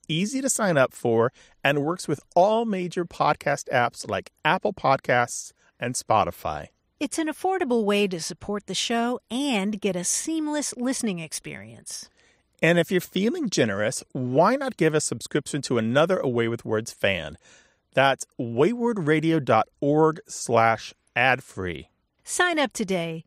easy to sign up for, and works with all major podcast apps like Apple Podcasts and Spotify. It's an affordable way to support the show and get a seamless listening experience. And if you're feeling generous, why not give a subscription to another Away With Words fan? That's waywardradio.org slash ad free. Sign up today.